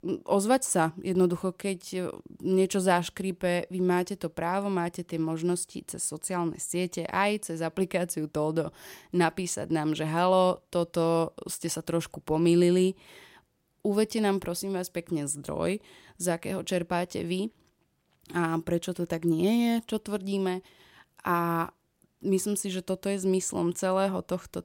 ozvať sa jednoducho, keď niečo zaškripe, vy máte to právo, máte tie možnosti cez sociálne siete, aj cez aplikáciu Toldo napísať nám, že halo, toto ste sa trošku pomýlili. Uvete nám prosím vás pekne zdroj, z akého čerpáte vy a prečo to tak nie je, čo tvrdíme a myslím si, že toto je zmyslom celého tohto